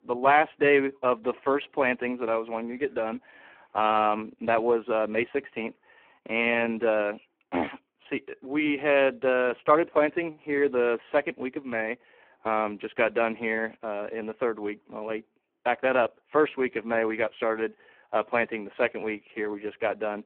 the last day of the first plantings that I was wanting to get done. Um, that was uh, May 16th. And uh, see, we had uh, started planting here the second week of May. Um, just got done here uh, in the third week. I'll wait, back that up. first week of May we got started uh, planting the second week here we just got done.